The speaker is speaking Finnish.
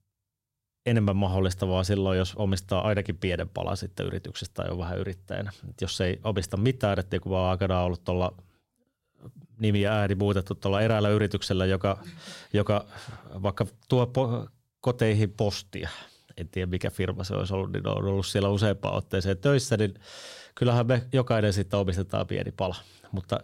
enemmän mahdollistavaa silloin, jos omistaa ainakin pienen palan sitten yrityksestä tai on vähän yrittäjänä. Et jos ei omista mitään, ettei kun olen aikanaan ollut tuolla nimi ja ääni muutettu tuolla eräällä yrityksellä, joka, joka, vaikka tuo koteihin postia. En tiedä mikä firma se olisi ollut, niin on ollut siellä useampaan otteeseen töissä, niin kyllähän me jokainen sitten omistetaan pieni pala. Mutta,